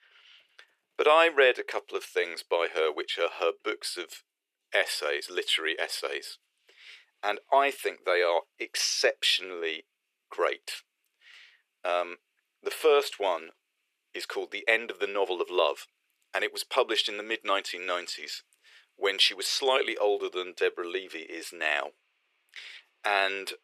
But I read a couple of things by her, which are her books of essays, literary essays, and I think they are exceptionally great. Um, the first one is called The End of the Novel of Love. And it was published in the mid 1990s when she was slightly older than Deborah Levy is now. And